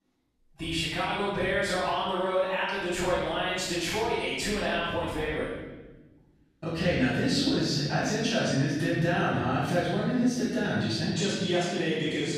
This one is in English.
The Chicago Bears are on the road at the Detroit Lions. Detroit, a two-and-a-half-point favorite. Okay, now this was... That's interesting. This dipped down, huh? Fez, when did it dip down? Did you say? Just yesterday, because